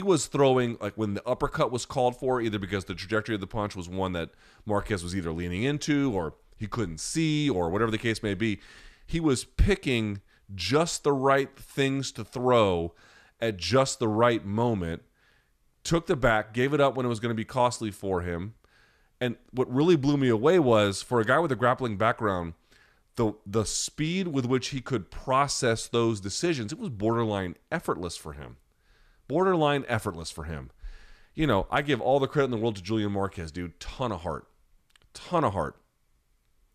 was throwing like when the uppercut was called for either because the trajectory of the punch was one that Marquez was either leaning into or he couldn't see or whatever the case may be. He was picking just the right things to throw at just the right moment, took the back, gave it up when it was going to be costly for him. And what really blew me away was for a guy with a grappling background, the, the speed with which he could process those decisions, it was borderline effortless for him. Borderline effortless for him. You know, I give all the credit in the world to Julian Marquez, dude. Ton of heart. Ton of heart.